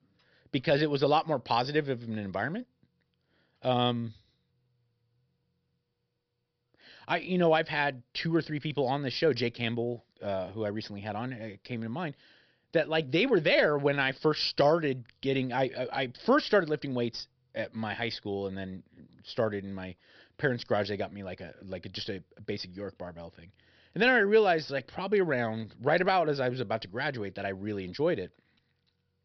because it was a lot more positive of an environment. Um, I, you know, I've had two or three people on the show. Jay Campbell, uh, who I recently had on, it came to mind. That like they were there when I first started getting. I, I I first started lifting weights at my high school, and then started in my parents' garage. They got me like a like a, just a basic York barbell thing, and then I realized like probably around right about as I was about to graduate that I really enjoyed it.